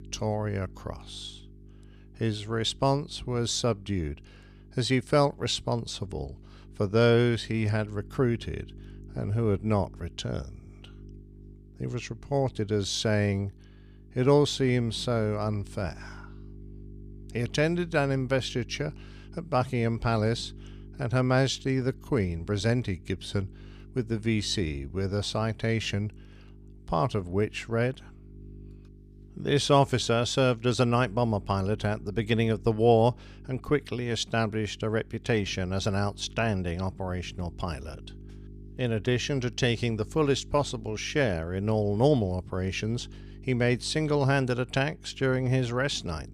cross. His response was subdued, as he felt responsible for those he had recruited and who had not returned. He was reported as saying, It all seemed so unfair. He attended an investiture at Buckingham Palace, and Her Majesty the Queen presented Gibson with the V.C. with a citation, part of which read, this officer served as a night bomber pilot at the beginning of the war and quickly established a reputation as an outstanding operational pilot in addition to taking the fullest possible share in all normal operations he made single handed attacks during his rest